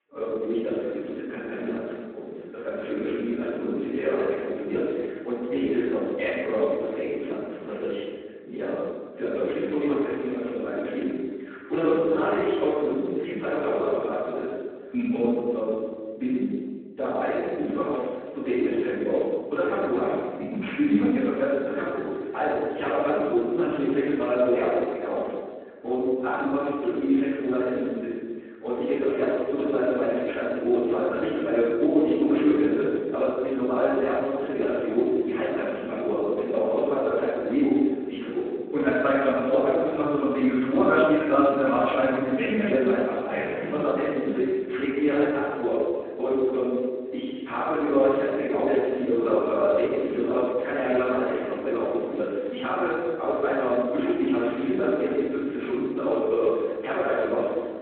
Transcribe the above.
ähm, nämlich dass es im Prinzip keine KI hat und das ganze schöne Spiel eigentlich nur im Multiplayer halbwegs funktioniert. Und die Rede ist von Emperor of the Fading Suns. Und das werde ich mir für ein Jörg spielt vornehmen. habe es gestern, wie gesagt, schon eine Weile gespielt. Und ansonsten habe ich aus Gründen viel Zeit auf der Autobahn verbracht zuletzt mhm. und ähm, bin dabei unverhofft zum Baby Metal Fan geworden. Und das kam so, Hagen. Wie, wie passiert das? Ja, erzähl das kam so. Also ich habe aus anderen Gründen hatte ich mir unlängst mal so Airpods gekauft und darüber habe ich jetzt irgendwie sechs Monate Apple Music. Und ich gebe jetzt aber die AirPods zurück, weil sie aus meinen missgestalteten Ohren fallen. Also nicht, dass ich meine Ohren nicht wunderschön fände, aber diese normalen AirPods dritter Generation, die halten einfach nicht in meinen Ohren. Und wenn die dauernd rausfallen, bei der kleinsten Bewegung, nicht so gut. Und als du da jetzt beim Support angerufen hast, so von wegen Retour, da spielte dann in der Warteschleife Musik Baby Das wäre jetzt so einfach, nein. Sondern Apple Music schlägt dir halt Sachen vor. Und, ähm, ich habe über, ich kann es nicht mehr genau verifizieren oder, oder replizieren, aber es kann ja jemand mal testen, ob es bei ihm auch funktioniert. Ich habe aus einer Mischung, die ich habe spielen lassen während diesen 15 Stunden aus äh, Paradise Lost,